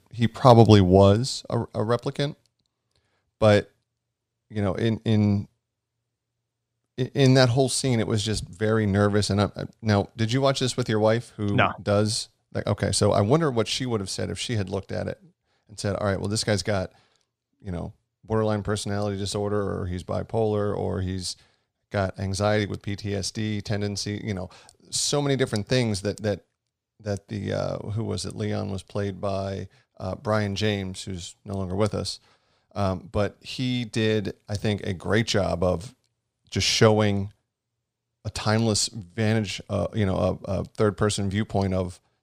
he probably was a, a replicant. But you know, in in in that whole scene, it was just very nervous. And I, I, now, did you watch this with your wife who nah. does? Like, okay, so I wonder what she would have said if she had looked at it and said, "All right, well, this guy's got," you know. Borderline personality disorder, or he's bipolar, or he's got anxiety with PTSD tendency, you know, so many different things. That, that, that the, uh, who was it, Leon was played by uh, Brian James, who's no longer with us. Um, but he did, I think, a great job of just showing a timeless vantage, uh, you know, a, a third person viewpoint of